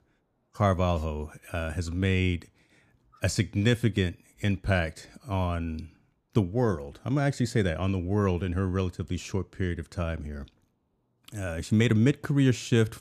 Carvalho uh, has made a significant impact on the world. I'm going to actually say that on the world in her relatively short period of time here. Uh, she made a mid career shift